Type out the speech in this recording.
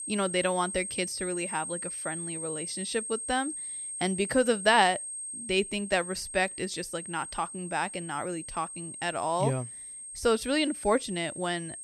you know they don't want their kids to really have like a friendly relationship with them and because of that they think that respect is just like not talking back and not really talking at all yeah. so it's really unfortunate when